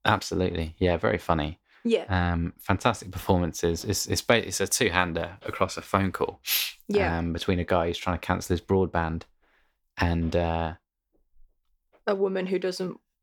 Absolutely, yeah, very funny. Yeah, um, fantastic performances. It's it's it's a two hander across a phone call. Um, yeah, between a guy who's trying to cancel his broadband and uh, a woman who doesn't